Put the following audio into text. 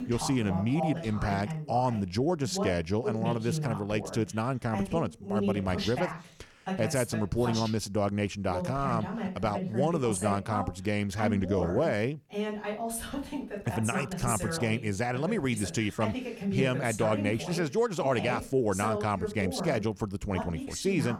you'll see an immediate impact on the georgia schedule and a lot of this kind of relates to its non-conference opponents our buddy mike griffith it's had some reporting on this at dognation.com about one of those non conference games having to go away. If a ninth conference game is added, let me read this to you from him at Dog Nation. He says, Georgia's already got four non conference games scheduled for the 2024 season,